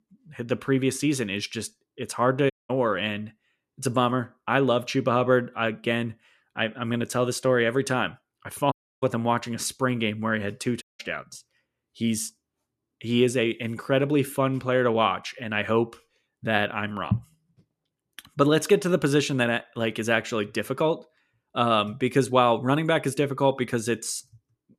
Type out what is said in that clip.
the previous season is just, it's hard to ignore and it's a bummer. I love Chuba Hubbard. I, again, I, I'm going to tell this story every time. I fall love with him watching a spring game where he had two touchdowns. He's he is a incredibly fun player to watch. And I hope that I'm wrong. But let's get to the position that like is actually difficult. Um, because while running back is difficult because it's